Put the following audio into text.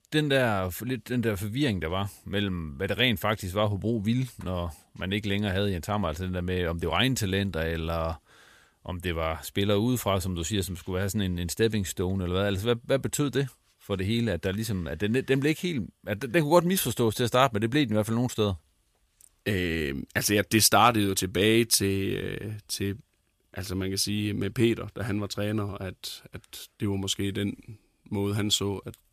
Den der, lidt den der forvirring, der var mellem, hvad det rent faktisk var brug ville, når man ikke længere havde i en tammer, altså den der med, om det var egen talenter eller om det var spillere udefra, som du siger, som skulle være sådan en en stepping stone eller hvad, altså hvad, hvad betød det for det hele, at, der ligesom, at den den blev ikke helt, at det kunne godt misforstås til at starte men det blev det i hvert fald nogen sted. Øh, altså ja, det startede jo tilbage til øh, til altså man kan sige med Peter, da han var træner, at at det var måske den måde han så, at